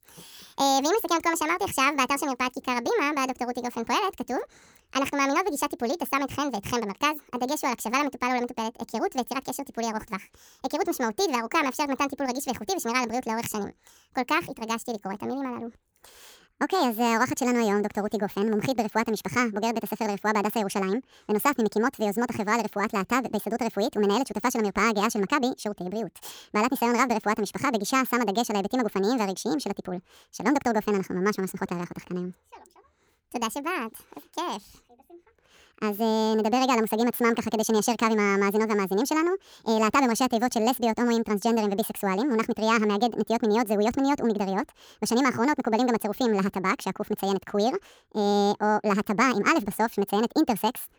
ואם לסכם את כל מה שאמרתי עכשיו, באתר של מרפאת כיכר הבימה, בה דוקטור רותי גופן פועלת, כתוב, אנחנו מאמינות בגישה טיפולית השם אתכן ואתכם במרכז. הדגש הוא על הקשבה למטופל או למטופלת, היכרות ויצירת קשר טיפולי ארוך טווח. היכרות משמעותית וארוכה מאפשרת מתן טיפול רגיש ואיכותי ושמירה על הבריאות לאורך שנים. כל כך התרגשתי לקרוא את המילים הללו. אוקיי, okay, אז האורחת uh, שלנו היום, דוקטור רותי גופן, מומחית ברפואת המשפחה, בוגרת בית הספר לרפואה בהדסה ירושלים. בנוסף, ממקימות ויוזמות החברה לרפואת להט"ב בהסתדרות הרפואית, ומנהלת שותפה של המרפאה הגאה של מכבי, שירותי בריאות. בעלת ניסיון רב ברפואת המשפחה, בגישה שמה דגש על ההיבטים הגופניים והרגשיים של הטיפול. שלום, דוקטור גופן, אנחנו ממש ממש שמחות לארח אותך כאן היום. שלום, שלום. תודה שבאת. כיף. אז eh, נדבר רגע על המושגים עצמם ככה כדי שניישר קו עם המאזינות והמאזינים שלנו. Eh, להט"ב הם ראשי התיבות של לסביות, הומואים, טרנסג'נדרים וביסקסואלים, מונח מטריה המאגד נטיות מיניות, זהויות מיניות ומגדריות. בשנים האחרונות מקובלים גם הצירופים להטבה, כשהקוף מציינת קוויר, eh, או להטבה, עם א' בסוף, שמציינת אינטרסקס,